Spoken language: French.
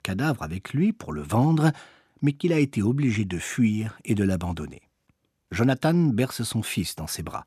cadavre avec lui pour le vendre, mais qu'il a été obligé de fuir et de l'abandonner. Jonathan berce son fils dans ses bras.